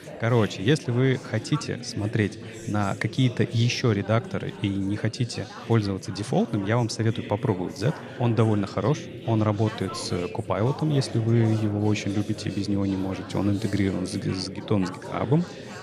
Короче, если вы хотите смотреть на какие-то еще редакторы и не хотите пользоваться дефолтным, я вам советую попробовать Z. Он довольно хорош. Он работает с Copilot, если вы его очень любите, без него не можете. Он интегрирован с, гитом с GitHub.